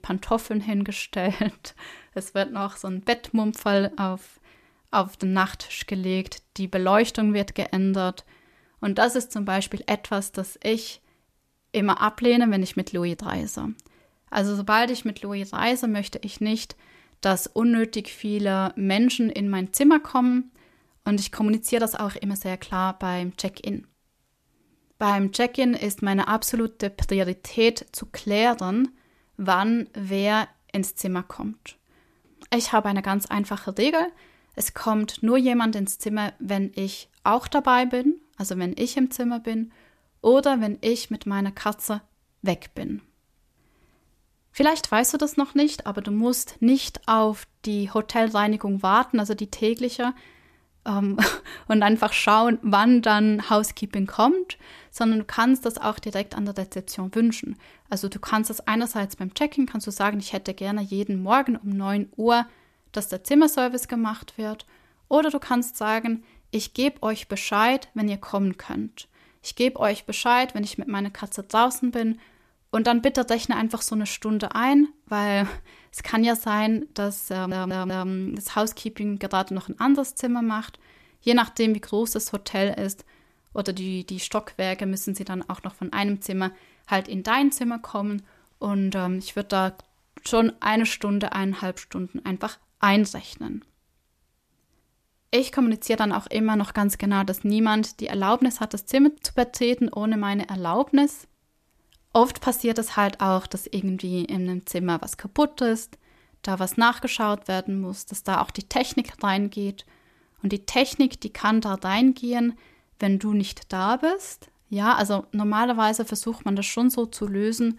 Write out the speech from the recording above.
Pantoffeln hingestellt, es wird noch so ein Bettmumpferl auf, auf den Nachttisch gelegt, die Beleuchtung wird geändert. Und das ist zum Beispiel etwas, das ich immer ablehne, wenn ich mit Louis reise. Also sobald ich mit Louis reise, möchte ich nicht, dass unnötig viele Menschen in mein Zimmer kommen und ich kommuniziere das auch immer sehr klar beim Check-in. Beim Check-in ist meine absolute Priorität zu klären, wann wer ins Zimmer kommt. Ich habe eine ganz einfache Regel, es kommt nur jemand ins Zimmer, wenn ich auch dabei bin, also wenn ich im Zimmer bin oder wenn ich mit meiner Katze weg bin. Vielleicht weißt du das noch nicht, aber du musst nicht auf die Hotelreinigung warten, also die tägliche, ähm, und einfach schauen, wann dann Housekeeping kommt, sondern du kannst das auch direkt an der Rezeption wünschen. Also du kannst das einerseits beim Checking, kannst du sagen, ich hätte gerne jeden Morgen um 9 Uhr, dass der Zimmerservice gemacht wird. Oder du kannst sagen, ich gebe euch Bescheid, wenn ihr kommen könnt. Ich gebe euch Bescheid, wenn ich mit meiner Katze draußen bin, und dann bitte rechne einfach so eine Stunde ein, weil es kann ja sein, dass ähm, das Housekeeping gerade noch ein anderes Zimmer macht. Je nachdem, wie groß das Hotel ist oder die, die Stockwerke, müssen sie dann auch noch von einem Zimmer halt in dein Zimmer kommen. Und ähm, ich würde da schon eine Stunde, eineinhalb Stunden einfach einrechnen. Ich kommuniziere dann auch immer noch ganz genau, dass niemand die Erlaubnis hat, das Zimmer zu betreten ohne meine Erlaubnis. Oft passiert es halt auch, dass irgendwie in einem Zimmer was kaputt ist, da was nachgeschaut werden muss, dass da auch die Technik reingeht und die Technik, die kann da reingehen, wenn du nicht da bist. Ja, also normalerweise versucht man das schon so zu lösen,